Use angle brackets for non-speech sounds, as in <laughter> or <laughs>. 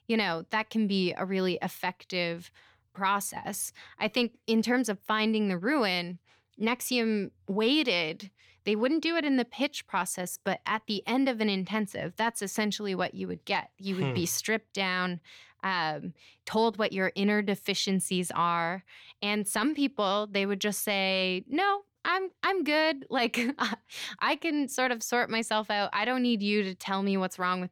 you know that can be a really effective process i think in terms of finding the ruin Nexium waited, they wouldn't do it in the pitch process, but at the end of an intensive, that's essentially what you would get. You would hmm. be stripped down, um, told what your inner deficiencies are. And some people, they would just say, no i'm I'm good like <laughs> i can sort of sort myself out i don't need you to tell me what's wrong